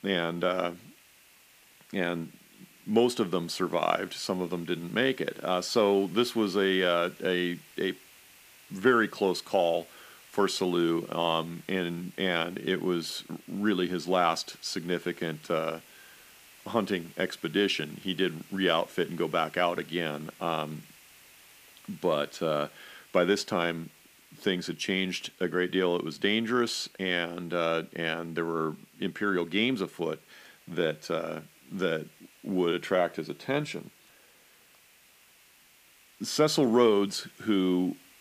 and uh, and most of them survived some of them didn't make it uh, so this was a a a very close call for Salu um, and and it was really his last significant uh Hunting expedition, he did re-outfit and go back out again, um, but uh, by this time things had changed a great deal. It was dangerous, and uh, and there were imperial games afoot that uh, that would attract his attention. Cecil Rhodes, who uh,